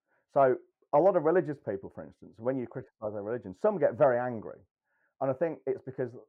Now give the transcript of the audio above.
So, a lot of religious people, for instance, when you criticize their religion, some get very angry. And I think it's because